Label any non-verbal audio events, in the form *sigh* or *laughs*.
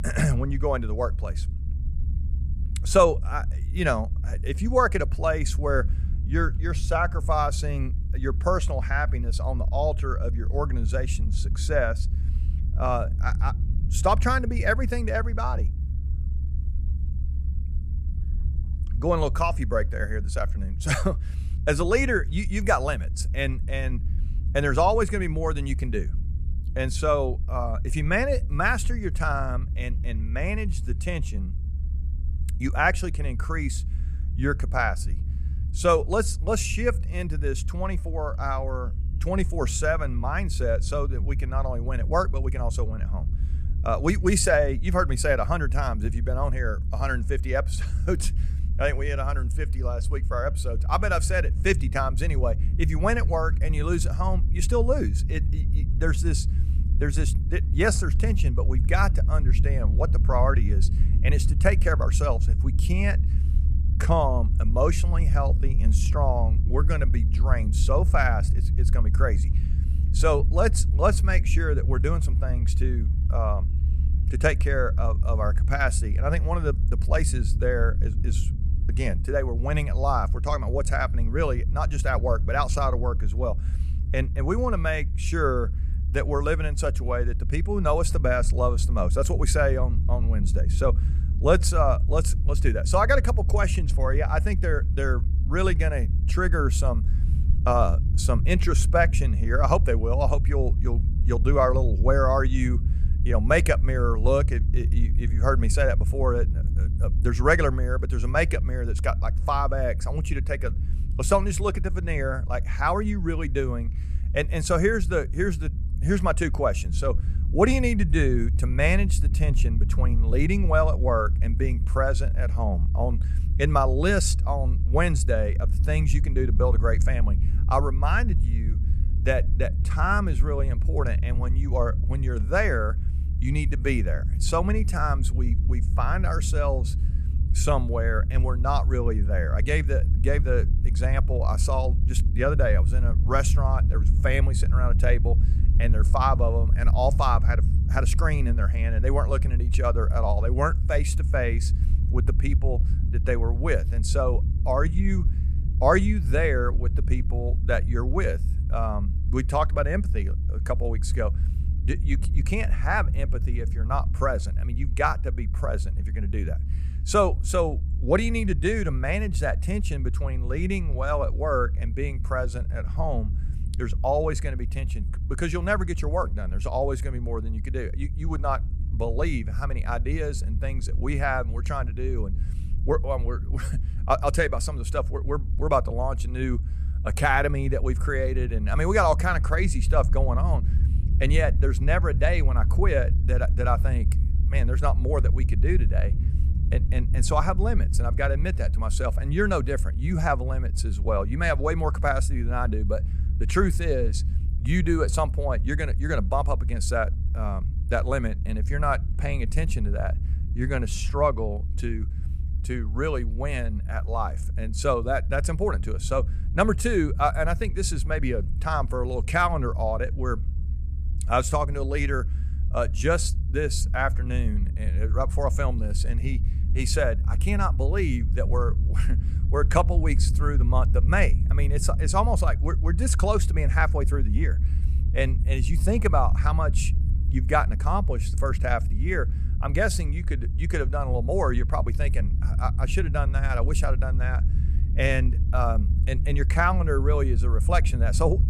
when you go into the workplace. So, I, you know, if you work at a place where you're, you're sacrificing your personal happiness on the altar of your organization's success, uh, I, I, stop trying to be everything to everybody. Going a little coffee break there here this afternoon. So, as a leader, you have got limits, and and and there's always going to be more than you can do. And so, uh, if you manage, master your time and and manage the tension, you actually can increase your capacity. So let's let's shift into this twenty four hour twenty four seven mindset so that we can not only win at work but we can also win at home. Uh, we we say you've heard me say it a hundred times if you've been on here one hundred and fifty episodes. *laughs* I think we hit 150 last week for our episodes. I bet I've said it 50 times anyway. If you win at work and you lose at home, you still lose. It, it, it there's this, there's this th- yes, there's tension, but we've got to understand what the priority is. And it's to take care of ourselves. If we can't come emotionally healthy and strong, we're gonna be drained so fast, it's it's gonna be crazy. So let's let's make sure that we're doing some things to um, to take care of, of our capacity. And I think one of the the places there is, is, Again, today we're winning at life. We're talking about what's happening, really, not just at work, but outside of work as well, and and we want to make sure that we're living in such a way that the people who know us the best love us the most. That's what we say on on Wednesday. So let's uh, let's let's do that. So I got a couple questions for you. I think they're they're really going to trigger some uh, some introspection here. I hope they will. I hope you'll you'll you'll do our little. Where are you? You know, makeup mirror look. If, if you've heard me say that before, it, uh, uh, there's a regular mirror, but there's a makeup mirror that's got like five x. I want you to take a, well, so just look at the veneer. Like, how are you really doing? And and so here's the here's the here's my two questions. So, what do you need to do to manage the tension between leading well at work and being present at home? On in my list on Wednesday of the things you can do to build a great family, I reminded you that that time is really important, and when you are when you're there. You need to be there. So many times we we find ourselves somewhere and we're not really there. I gave the gave the example. I saw just the other day. I was in a restaurant. There was a family sitting around a table, and there are five of them, and all five had a had a screen in their hand, and they weren't looking at each other at all. They weren't face to face with the people that they were with. And so, are you are you there with the people that you're with? Um, we talked about empathy a couple of weeks ago. You, you can't have empathy if you're not present. I mean, you've got to be present if you're going to do that. So so what do you need to do to manage that tension between leading well at work and being present at home? There's always going to be tension because you'll never get your work done. There's always going to be more than you could do. You, you would not believe how many ideas and things that we have and we're trying to do and we're, um, we're, I'll tell you about some of the stuff we're, we're, we're about to launch a new academy that we've created and I mean we got all kind of crazy stuff going on. And yet, there's never a day when I quit that I, that I think, man, there's not more that we could do today, and and and so I have limits, and I've got to admit that to myself. And you're no different; you have limits as well. You may have way more capacity than I do, but the truth is, you do at some point you're gonna you're gonna bump up against that um, that limit. And if you're not paying attention to that, you're gonna struggle to to really win at life. And so that that's important to us. So number two, uh, and I think this is maybe a time for a little calendar audit where. I was talking to a leader uh, just this afternoon, right before I filmed this, and he he said, "I cannot believe that we're we're a couple weeks through the month of May. I mean, it's, it's almost like we're we this close to being halfway through the year." And and as you think about how much you've gotten accomplished the first half of the year, I'm guessing you could you could have done a little more. You're probably thinking, "I, I should have done that. I wish I'd have done that." And, um, and and your calendar really is a reflection of that. So